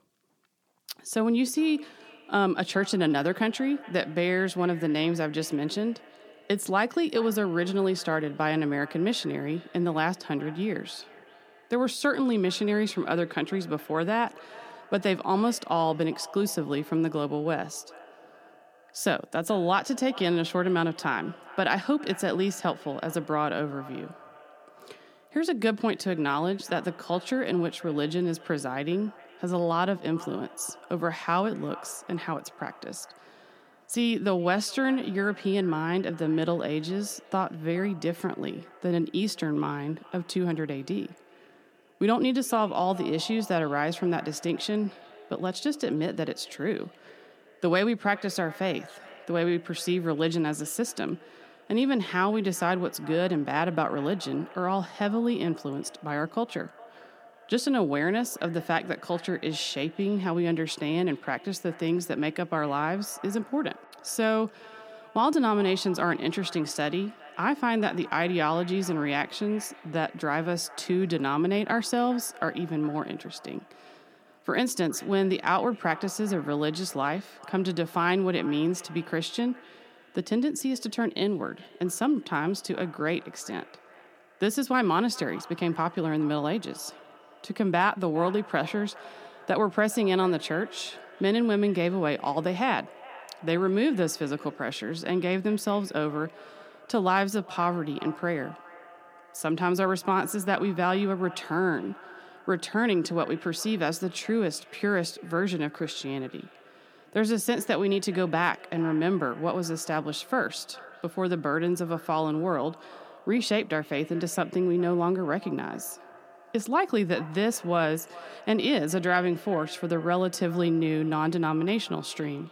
So, when you see um, a church in another country that bears one of the names I've just mentioned, it's likely it was originally started by an American missionary in the last hundred years. There were certainly missionaries from other countries before that, but they've almost all been exclusively from the global West. So, that's a lot to take in in a short amount of time, but I hope it's at least helpful as a broad overview. Here's a good point to acknowledge that the culture in which religion is presiding has a lot of influence over how it looks and how it's practiced. See, the Western European mind of the Middle Ages thought very differently than an Eastern mind of 200 AD. We don't need to solve all the issues that arise from that distinction, but let's just admit that it's true. The way we practice our faith, the way we perceive religion as a system, and even how we decide what's good and bad about religion are all heavily influenced by our culture. Just an awareness of the fact that culture is shaping how we understand and practice the things that make up our lives is important. So, while denominations are an interesting study, I find that the ideologies and reactions that drive us to denominate ourselves are even more interesting. For instance, when the outward practices of religious life come to define what it means to be Christian, the tendency is to turn inward and sometimes to a great extent. This is why monasteries became popular in the Middle Ages. To combat the worldly pressures that were pressing in on the church, men and women gave away all they had. They removed those physical pressures and gave themselves over to lives of poverty and prayer. Sometimes our response is that we value a return. Returning to what we perceive as the truest, purest version of Christianity. There's a sense that we need to go back and remember what was established first, before the burdens of a fallen world reshaped our faith into something we no longer recognize. It's likely that this was and is a driving force for the relatively new non denominational stream.